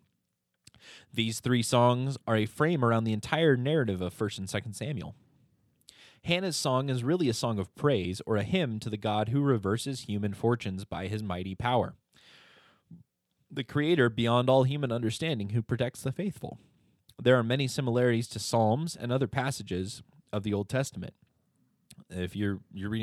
These three songs are a frame around the entire narrative of first and second Samuel. Hannah's song is really a song of praise or a hymn to the God who reverses human fortunes by his mighty power. The creator beyond all human understanding who protects the faithful. There are many similarities to Psalms and other passages of the Old Testament. If you're you're